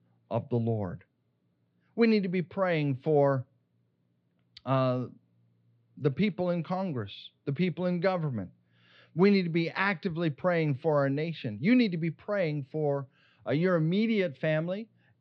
of the Lord. We need to be praying for uh, the people in Congress, the people in government. We need to be actively praying for our nation. You need to be praying for uh, your immediate family